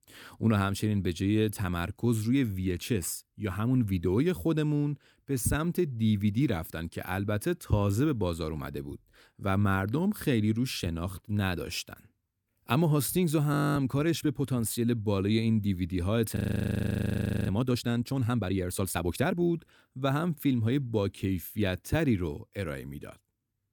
اونو همچنین به جای تمرکز روی VHS یا همون ویدئوی خودمون به سمت DVD رفتن که البته تازه به بازار اومده بود و مردم خیلی رو شناخت نداشتن اما هاستینگز و همکارش به پتانسیل بالای این DVD ها اعتماد داشتند چون هم برای ارسال سبکتر بود و هم فیلم های با کیفیت تری رو ارائه میداد.